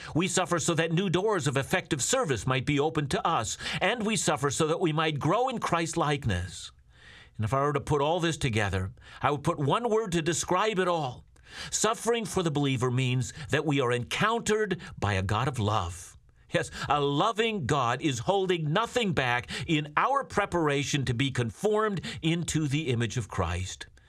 We suffer so that new doors of effective service might be opened to us. And we suffer so that we might grow in Christ's likeness. And if I were to put all this together, I would put one word to describe it all. Suffering for the believer means that we are encountered by a God of love. Yes, a loving God is holding nothing back in our preparation to be conformed into the image of Christ.